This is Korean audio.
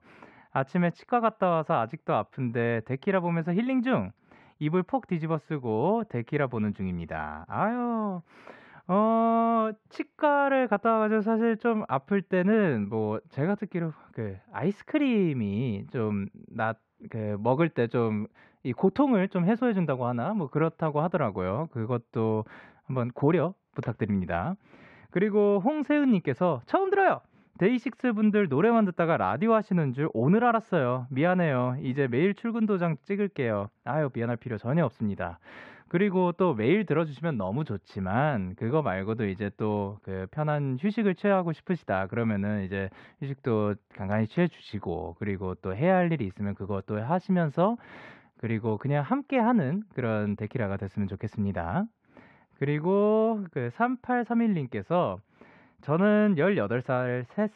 아침에 치과 갔다 와서 아직도 아픈데 데키라 보면서 힐링 중. 이불 폭 뒤집어쓰고 데키라 보는 중입니다. 아유. 어, 치과를 갔다 와가지고 사실 좀 아플 때는 뭐, 제가 듣기로, 그, 아이스크림이 좀, 나, 그, 먹을 때 좀, 이 고통을 좀 해소해준다고 하나? 뭐, 그렇다고 하더라고요. 그것도 한번 고려 부탁드립니다. 그리고 홍세은 님께서 처음 들어요! 데이식스 분들 노래만 듣다가 라디오 하시는 줄 오늘 알았어요. 미안해요. 이제 매일 출근 도장 찍을게요. 아유, 미안할 필요 전혀 없습니다. 그리고 또 매일 들어주시면 너무 좋지만, 그거 말고도 이제 또그 편한 휴식을 취하고 싶으시다. 그러면은 이제 휴식도 간간히 취해 주시고, 그리고 또 해야 할 일이 있으면 그것도 하시면서, 그리고 그냥 함께하는 그런 데키라가 됐으면 좋겠습니다. 그리고 그 3831님께서. 저는 18살,